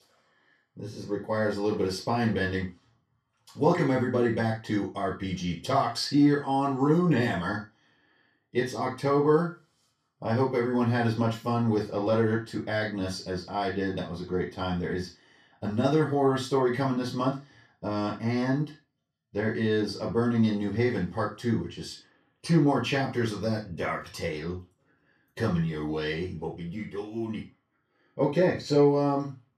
This is, requires a little bit of spine bending. Welcome, everybody, back to RPG Talks here on Runehammer. It's October. I hope everyone had as much fun with a letter to Agnes as I did. That was a great time. There is another horror story coming this month, uh, and there is A Burning in New Haven, Part Two, which is two more chapters of that dark tale coming your way. Okay, so. Um,